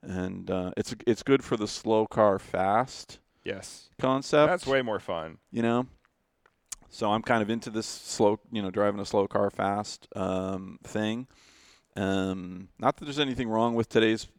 and uh, it's it's good for the slow car fast. Yes, concept. That's way more fun. You know. So okay. I'm kind of into this slow, you know, driving a slow car fast um thing. Um not that there's anything wrong with today's